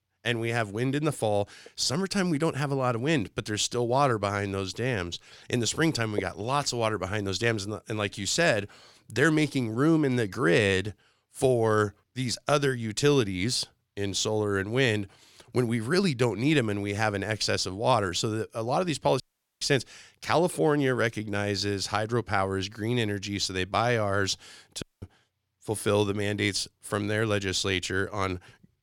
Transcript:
and we have wind in the fall. Summertime, we don't have a lot of wind, but there's still water behind those dams. In the springtime, we got lots of water behind those dams. And, the, and like you said, they're making room in the grid for these other utilities in solar and wind when we really don't need them and we have an excess of water so a lot of these policies make sense california recognizes hydropower as green energy so they buy ours to fulfill the mandates from their legislature on